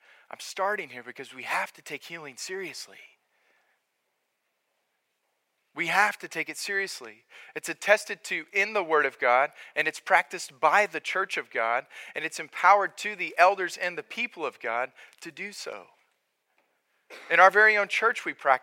I'm starting here because we have to take healing seriously. We have to take it seriously. It's attested to in the Word of God, and it's practiced by the Church of God, and it's empowered to the elders and the people of God to do so. In our very own church, we